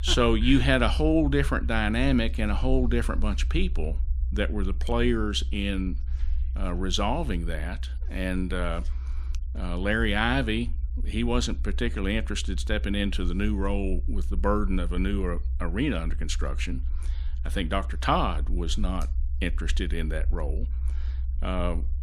so you had a whole different dynamic and a whole different bunch of people that were the players in. Uh, resolving that and uh, uh, larry ivy he wasn't particularly interested stepping into the new role with the burden of a new arena under construction i think dr todd was not interested in that role uh,